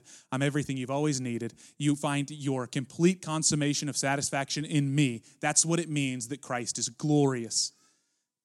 I'm everything you've always needed. You find your complete consummation of satisfaction in me. That's what it means that Christ is glorious.